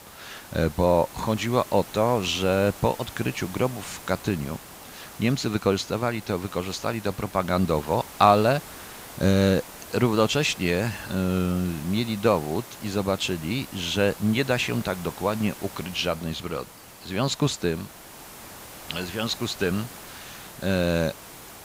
bo chodziło o to że po odkryciu grobów w Katyniu Niemcy wykorzystywali to wykorzystali do propagandowo ale równocześnie mieli dowód i zobaczyli że nie da się tak dokładnie ukryć żadnej zbrodni w związku z tym w związku z tym